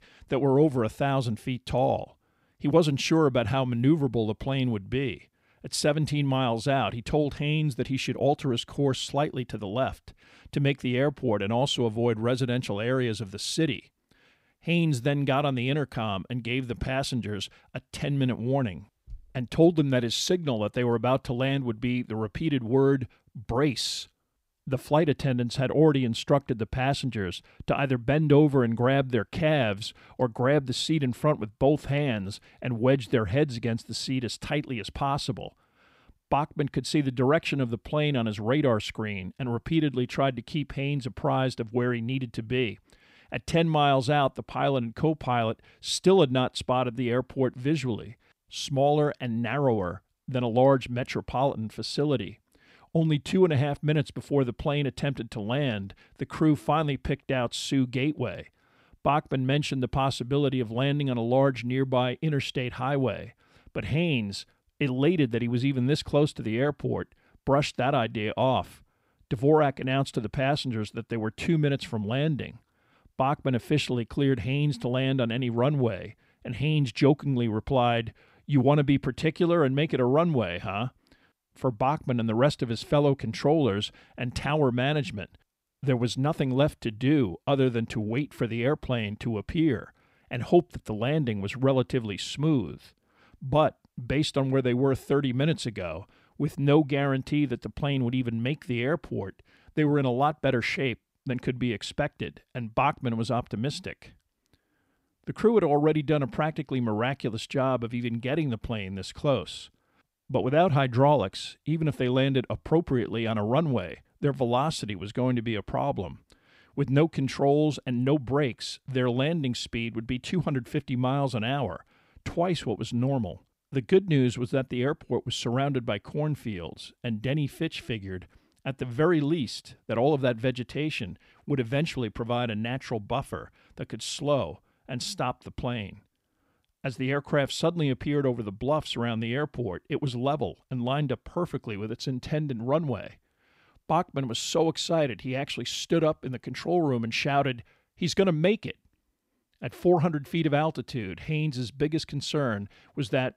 that were over a thousand feet tall. he wasn't sure about how maneuverable the plane would be. at 17 miles out, he told haines that he should alter his course slightly to the left, to make the airport and also avoid residential areas of the city. Haines then got on the intercom and gave the passengers a ten-minute warning, and told them that his signal that they were about to land would be the repeated word, Brace. The flight attendants had already instructed the passengers to either bend over and grab their calves, or grab the seat in front with both hands and wedge their heads against the seat as tightly as possible. Bachman could see the direction of the plane on his radar screen, and repeatedly tried to keep Haines apprised of where he needed to be. At ten miles out, the pilot and co-pilot still had not spotted the airport visually, smaller and narrower than a large metropolitan facility. Only two and a half minutes before the plane attempted to land, the crew finally picked out Sioux Gateway. Bachman mentioned the possibility of landing on a large nearby interstate highway, but Haines, elated that he was even this close to the airport, brushed that idea off. Dvorak announced to the passengers that they were two minutes from landing. Bachman officially cleared Haines to land on any runway, and Haines jokingly replied, You want to be particular and make it a runway, huh? For Bachman and the rest of his fellow controllers and tower management, there was nothing left to do other than to wait for the airplane to appear and hope that the landing was relatively smooth. But, based on where they were 30 minutes ago, with no guarantee that the plane would even make the airport, they were in a lot better shape than could be expected and bachman was optimistic the crew had already done a practically miraculous job of even getting the plane this close but without hydraulics even if they landed appropriately on a runway their velocity was going to be a problem with no controls and no brakes their landing speed would be two hundred fifty miles an hour twice what was normal the good news was that the airport was surrounded by cornfields and denny fitch figured at the very least that all of that vegetation would eventually provide a natural buffer that could slow and stop the plane as the aircraft suddenly appeared over the bluffs around the airport it was level and lined up perfectly with its intended runway bachman was so excited he actually stood up in the control room and shouted he's going to make it at 400 feet of altitude haines's biggest concern was that